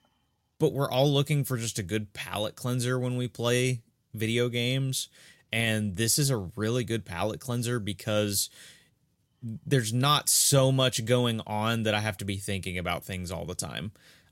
but we're all looking for just a good palate cleanser when we play video games. And this is a really good palate cleanser because there's not so much going on that I have to be thinking about things all the time.